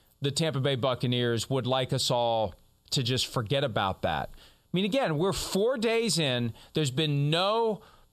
the Tampa Bay Buccaneers would like us all to just forget about that. I mean again, we're 4 days in, there's been no